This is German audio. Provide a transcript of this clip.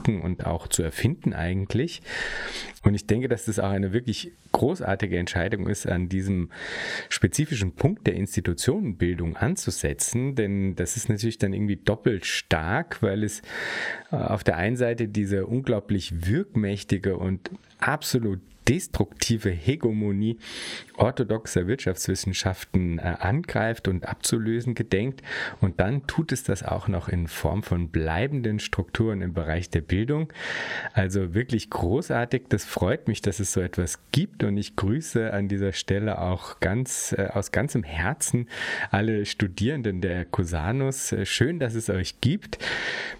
und auch zu erfinden eigentlich. Und ich denke, dass das auch eine wirklich großartige Entscheidung ist an diesem spezifischen Punkt der Institutionenbildung anzusetzen, denn das ist natürlich dann irgendwie doppelt stark, weil es auf der einen Seite diese unglaublich wirkmächtige und absolut destruktive Hegemonie orthodoxer Wirtschaftswissenschaften angreift und abzulösen gedenkt und dann tut es das auch noch in Form von bleibenden Strukturen im Bereich der Bildung. Also wirklich großartig, das freut mich, dass es so etwas gibt und ich grüße an dieser Stelle auch ganz äh, aus ganzem Herzen alle Studierenden der Cosanos. Schön, dass es euch gibt.